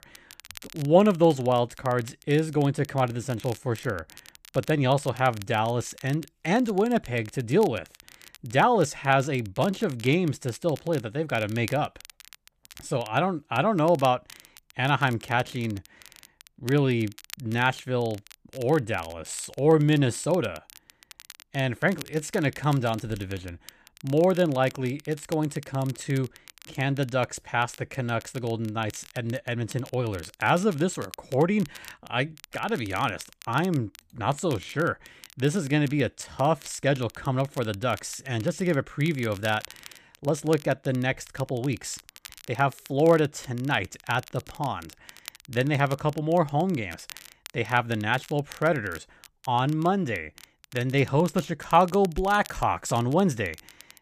One of those wild cards is going to come out of the Central for sure. But then you also have Dallas and and Winnipeg to deal with. Dallas has a bunch of games to still play that they've got to make up. So I don't I don't know about Anaheim catching really Nashville or Dallas or Minnesota. And frankly, it's going to come down to the division. More than likely, it's going to come to can the Ducks pass the Canucks, the Golden Knights, and the Edmonton Oilers. As of this recording, I got to be honest, I'm. Not so sure. This is going to be a tough schedule coming up for the Ducks. And just to give a preview of that, let's look at the next couple weeks. They have Florida tonight at the pond. Then they have a couple more home games. They have the Nashville Predators on Monday. Then they host the Chicago Blackhawks on Wednesday.